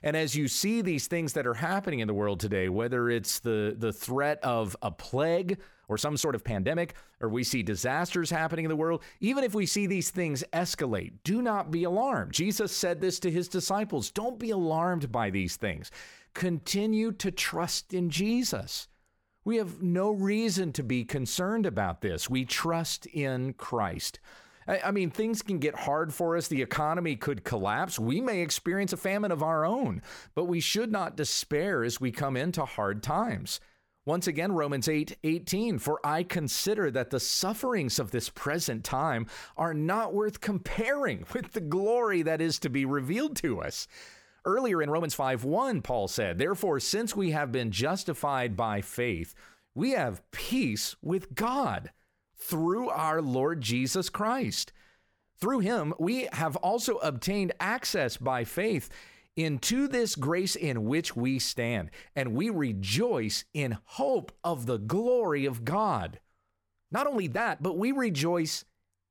And as you see these things that are happening in the world today, whether it's the, the threat of a plague or some sort of pandemic, or we see disasters happening in the world, even if we see these things escalate, do not be alarmed. Jesus said this to his disciples don't be alarmed by these things. Continue to trust in Jesus. We have no reason to be concerned about this. We trust in Christ. I mean, things can get hard for us, the economy could collapse, we may experience a famine of our own, but we should not despair as we come into hard times. Once again, Romans 8:18, 8, for I consider that the sufferings of this present time are not worth comparing with the glory that is to be revealed to us. Earlier in Romans 5 1, Paul said, Therefore, since we have been justified by faith, we have peace with God through our Lord Jesus Christ. Through him, we have also obtained access by faith into this grace in which we stand, and we rejoice in hope of the glory of God. Not only that, but we rejoice